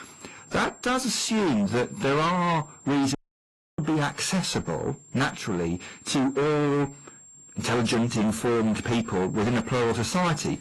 that does assume that there are reasons be accessible, naturally, to all intelligent, informed people within a plural society.